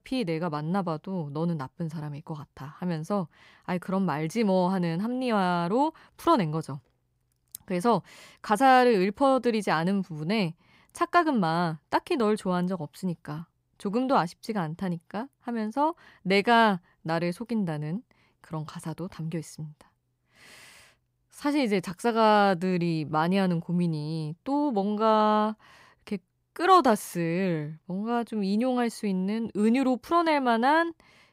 내가 만나봐도 너는 나쁜 사람일 것 같아 하면서, 아이, 그런 말지 뭐 하는 합리화로 풀어낸 거죠. 그래서 가사를 읊어드리지 않은 부분에 착각은 마, 딱히 널 좋아한 적 없으니까, 조금도 아쉽지가 않다니까 하면서 내가 나를 속인다는 그런 가사도 담겨 있습니다. 사실 이제 작사가들이 많이 하는 고민이 또 뭔가, 끌어다 쓸, 뭔가 좀 인용할 수 있는 은유로 풀어낼 만한